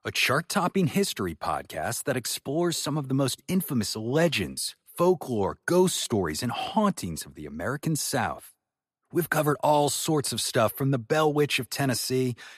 a chart topping history podcast that explores some of the most infamous legends, folklore, ghost stories, and hauntings of the American South. We've covered all sorts of stuff from the Bell Witch of Tennessee